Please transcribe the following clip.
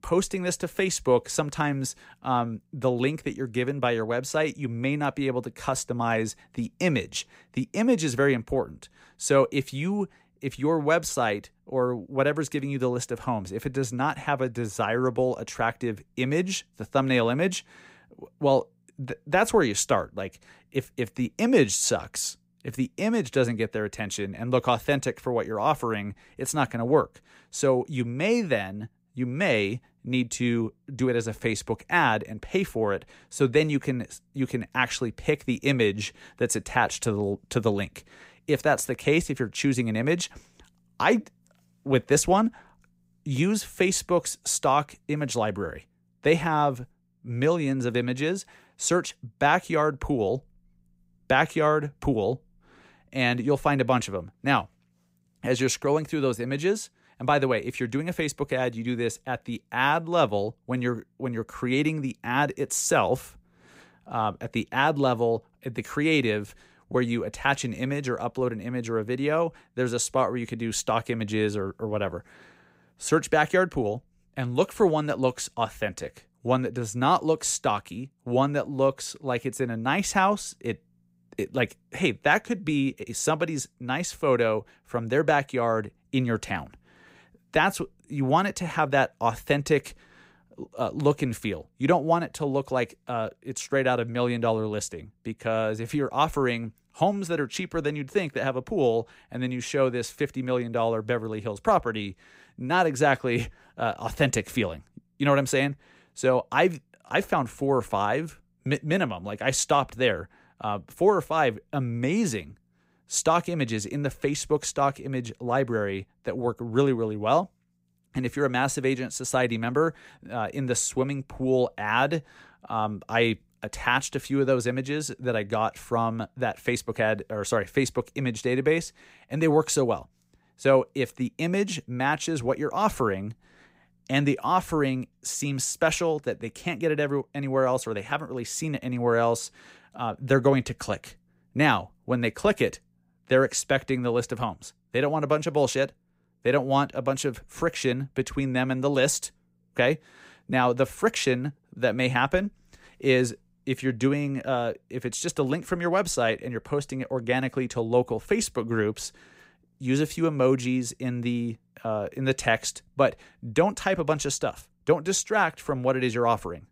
posting this to facebook sometimes um, the link that you're given by your website you may not be able to customize the image the image is very important so if you if your website or whatever's giving you the list of homes if it does not have a desirable attractive image the thumbnail image well th- that's where you start like if if the image sucks if the image doesn't get their attention and look authentic for what you're offering it's not going to work so you may then you may need to do it as a Facebook ad and pay for it, so then you can, you can actually pick the image that's attached to the, to the link. If that's the case if you're choosing an image, I with this one, use Facebook's stock image Library. They have millions of images. Search Backyard Pool, Backyard Pool, and you'll find a bunch of them. Now, as you're scrolling through those images, and by the way, if you're doing a Facebook ad, you do this at the ad level when you're, when you're creating the ad itself, uh, at the ad level, at the creative, where you attach an image or upload an image or a video, there's a spot where you could do stock images or, or whatever. Search backyard pool and look for one that looks authentic, one that does not look stocky, one that looks like it's in a nice house. It, it, like, hey, that could be a, somebody's nice photo from their backyard in your town. That's what you want it to have that authentic uh, look and feel. You don't want it to look like uh, it's straight out of million dollar listing because if you're offering homes that are cheaper than you'd think that have a pool and then you show this 50 million dollar Beverly Hills property, not exactly uh, authentic feeling. You know what I'm saying? So I've, I've found four or five minimum, like I stopped there. Uh, four or five, amazing. Stock images in the Facebook stock image library that work really, really well. And if you're a Massive Agent Society member uh, in the swimming pool ad, um, I attached a few of those images that I got from that Facebook ad or sorry, Facebook image database, and they work so well. So if the image matches what you're offering and the offering seems special that they can't get it every, anywhere else or they haven't really seen it anywhere else, uh, they're going to click. Now, when they click it, they're expecting the list of homes. They don't want a bunch of bullshit. They don't want a bunch of friction between them and the list. Okay. Now the friction that may happen is if you're doing, uh, if it's just a link from your website and you're posting it organically to local Facebook groups. Use a few emojis in the uh, in the text, but don't type a bunch of stuff. Don't distract from what it is you're offering,